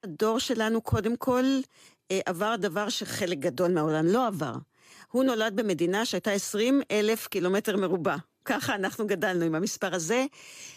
הדור שלנו, קודם כל, עבר דבר שחלק גדול מהעולם לא עבר. הוא נולד במדינה שהייתה 20 אלף קילומטר מרובע. ככה אנחנו גדלנו עם המספר הזה,